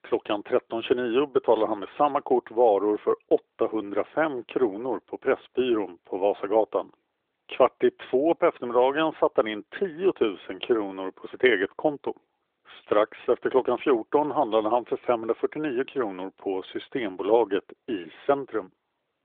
Klockan 13.29 betalar han med samma kort varor för 805 kronor på Pressbyrån på Vasagatan. Kvart i två på eftermiddagen satte han in 10 000 kronor på sitt eget konto. Strax efter klockan 14 handlade han för 549 kronor på Systembolaget i centrum.